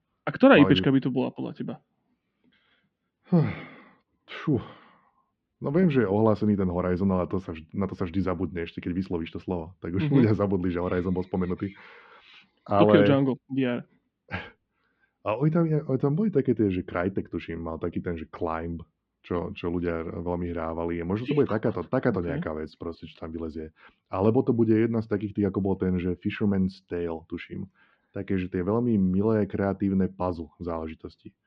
A ktorá maliči... IPčka by to bola podľa teba? Huh. No viem, že je ohlásený ten Horizon, ale to sa, na to sa vždy zabudne, ešte keď vyslovíš to slovo, tak už mm-hmm. ľudia zabudli, že Horizon bol spomenutý. Tokyo ale... jungle, VR. A aj tam, aj tam boli také tie, že Krajtek, tuším, mal taký ten, že Climb, čo, čo ľudia veľmi hrávali. Možno to bude takáto, takáto okay. nejaká vec, proste, čo tam vylezie. Alebo to bude jedna z takých, tých, ako bol ten, že Fisherman's Tale, tuším. Také, že tie veľmi milé kreatívne pazu záležitosti.